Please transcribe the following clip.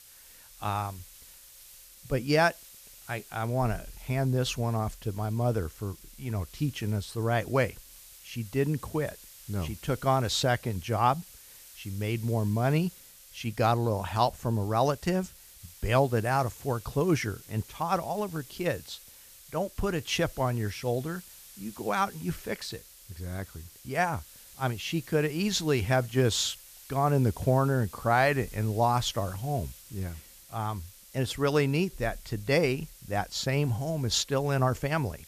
um, but yet i, I want to hand this one off to my mother for you know teaching us the right way she didn't quit no. she took on a second job she made more money she got a little help from a relative bailed it out of foreclosure and taught all of her kids don't put a chip on your shoulder. You go out and you fix it. Exactly. Yeah. I mean, she could easily have just gone in the corner and cried and lost our home. Yeah. Um, and it's really neat that today that same home is still in our family.